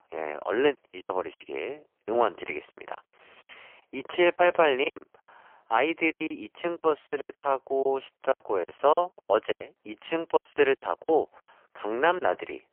예, 얼른 잊어버리시길 응원 드리겠습니다. 2788님, 아이들이 2층 버스를 타고 싶다고 해서 어제 2층 버스를 타고 강남 나들이